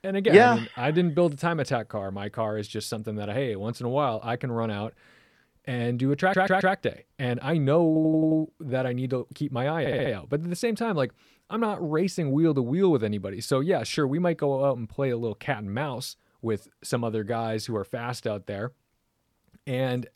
And again, yeah. I didn't build a time attack car. My car is just something that hey, once in a while I can run out and do a track day. And I know that I need to keep my eye out, but at the same time like I'm not racing wheel to wheel with anybody. So, yeah, sure, we might go out and play a little cat and mouse. With some other guys who are fast out there, and